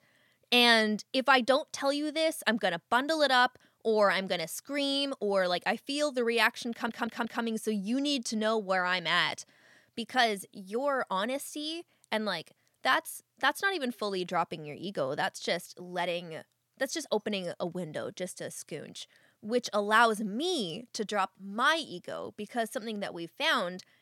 And if I don't tell you this, I'm going to bundle it up or I'm gonna scream, or like I feel the reaction coming. So you need to know where I'm at, because your honesty and like that's that's not even fully dropping your ego. That's just letting. That's just opening a window, just a scooch, which allows me to drop my ego. Because something that we found